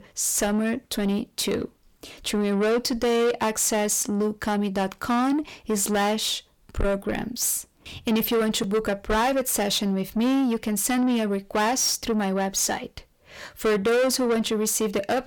SUMMER22 To enroll today access lukami.com/programs and if you want to book a private session with me you can send me a request through my website For those who want to receive the